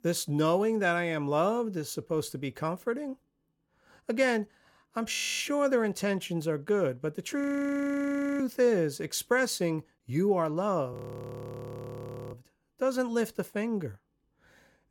this knowing that I am loved is supposed to be comforting? Again, I'm sure their intentions are good, but the truth is, expressing you are loved doesn't lift a finger.